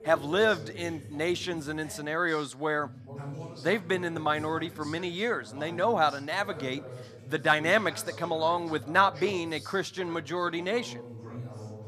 have lived in nations and in scenarios where they've been in the minority for many years and they know how to navigate the dynamics that come along with not being a Christian majority nation.